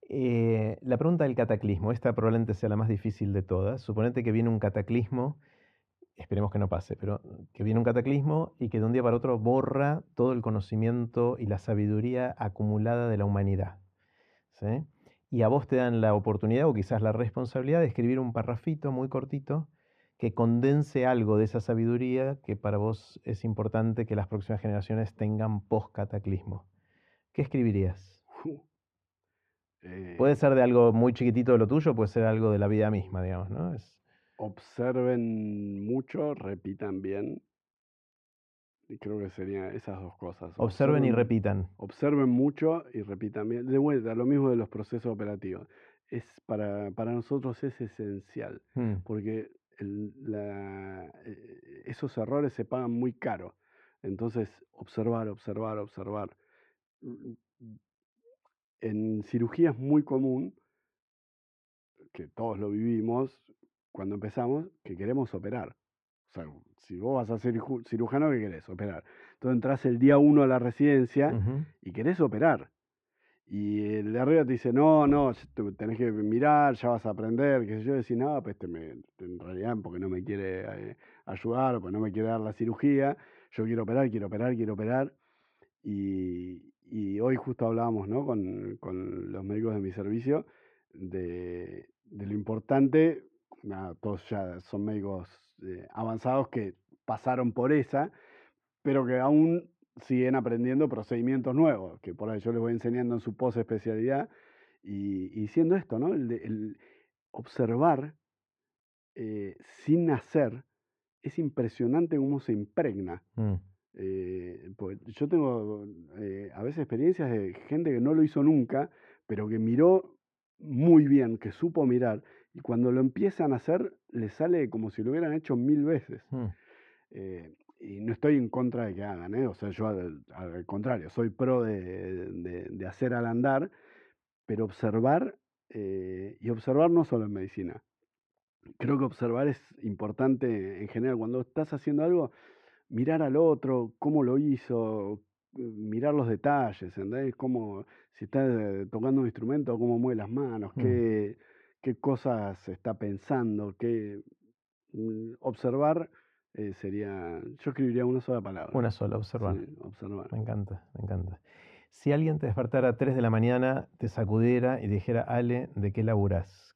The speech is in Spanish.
la pregunta del cataclismo, esta probablemente sea la más difícil de todas. Suponete que viene un cataclismo, esperemos que no pase, pero que viene un cataclismo y que de un día para otro borra todo el conocimiento y la sabiduría acumulada de la humanidad. ¿Sí? Y a vos te dan la oportunidad o quizás la responsabilidad de escribir un parrafito muy cortito que condense algo de esa sabiduría que para vos es importante que las próximas generaciones tengan post-cataclismo. ¿Qué escribirías? Uh, eh, puede ser de algo muy chiquitito de lo tuyo, puede ser algo de la vida misma, digamos. ¿no? Es, observen mucho, repitan bien creo que serían esas dos cosas. Observen, observen y repitan. Observen mucho y repitan bien. De vuelta, lo mismo de los procesos operativos. Es para, para nosotros es esencial, hmm. porque el, la, esos errores se pagan muy caro. Entonces, observar, observar, observar. En cirugía es muy común, que todos lo vivimos cuando empezamos, que queremos operar. O sea, si vos vas a ser ju- cirujano, ¿qué querés? Operar. Entonces entras el día uno a la residencia uh-huh. y querés operar. Y el de arriba te dice, no, no, tenés que mirar, ya vas a aprender. ¿Qué sé yo decía, no, pues me, en realidad porque no me quiere ayudar, porque no me quiere dar la cirugía, yo quiero operar, quiero operar, quiero operar. Y, y hoy justo hablábamos ¿no? con, con los médicos de mi servicio de, de lo importante... No, todos ya son amigos avanzados que pasaron por esa pero que aún siguen aprendiendo procedimientos nuevos que por ahí yo les voy enseñando en su post especialidad y, y siendo esto no el, el observar eh, sin hacer es impresionante cómo se impregna mm. eh, yo tengo eh, a veces experiencias de gente que no lo hizo nunca pero que miró muy bien, que supo mirar. Y cuando lo empiezan a hacer, le sale como si lo hubieran hecho mil veces. Mm. Eh, y no estoy en contra de que hagan, ¿eh? O sea, yo al, al contrario, soy pro de, de, de hacer al andar, pero observar, eh, y observar no solo en medicina. Creo que observar es importante en general. Cuando estás haciendo algo, mirar al otro, cómo lo hizo mirar los detalles, ¿sí? cómo si está tocando un instrumento, cómo mueve las manos, qué, qué cosas está pensando, qué... observar eh, sería Yo escribiría una sola palabra. Una sola, observar. Sí, observar. Me encanta, me encanta. Si alguien te despertara a 3 de la mañana, te sacudiera y dijera, Ale, ¿de qué laburás?